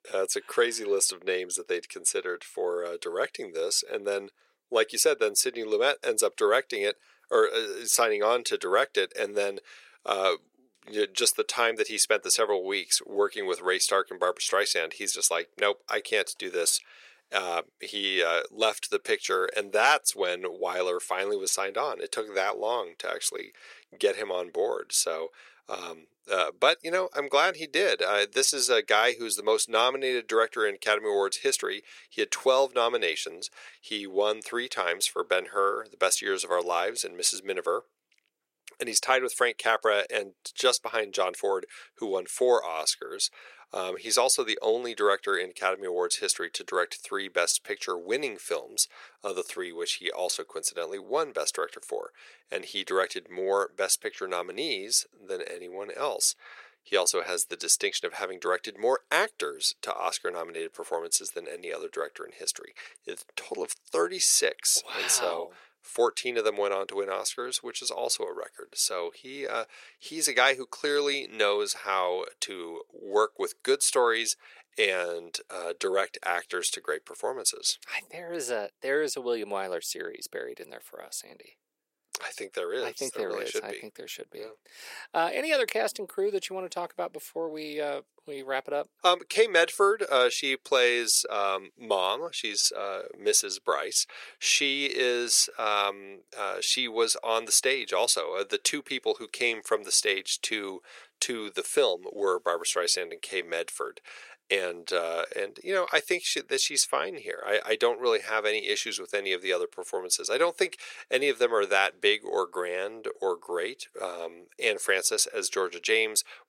That's uh, a crazy list of names that they'd considered for uh, directing this. And then, like you said, then Sidney Lumet ends up directing it or uh, signing on to direct it. And then, uh, just the time that he spent the several weeks working with Ray Stark and Barbara Streisand, he's just like, nope, I can't do this. Uh, he uh, left the picture, and that's when Weiler finally was signed on. It took that long to actually get him on board. So, um, uh, but you know, I'm glad he did. Uh, this is a guy who's the most nominated director in Academy Awards history. He had 12 nominations. He won three times for Ben Hur, The Best Years of Our Lives, and Mrs. Miniver. And he's tied with Frank Capra and just behind John Ford, who won four Oscars. Um, he's also the only director in Academy Awards history to direct three Best Picture winning films, of uh, the three which he also coincidentally won Best Director for. And he directed more Best Picture nominees than anyone else. He also has the distinction of having directed more actors to Oscar nominated performances than any other director in history. It's a total of 36. Wow. And so, Fourteen of them went on to win Oscars, which is also a record. So he, uh, he's a guy who clearly knows how to work with good stories and uh, direct actors to great performances. There is a there is a William Wyler series buried in there for us, Andy. I think there is I think there, there really is. should be. I think there should be. Yeah. Uh, any other casting crew that you want to talk about before we uh, we wrap it up? Um, Kay Medford, uh, she plays um, Mom. She's uh, Mrs. Bryce. She is um, uh, she was on the stage also. Uh, the two people who came from the stage to to the film were Barbara Streisand and Kay Medford. And uh, and you know I think she, that she's fine here. I, I don't really have any issues with any of the other performances. I don't think any of them are that big or grand or great. Um, Anne Francis as Georgia James,